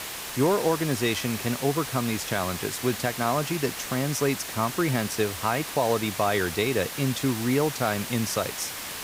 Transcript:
Your organization can overcome these challenges with technology that translates comprehensive, high quality buyer data into real time insights.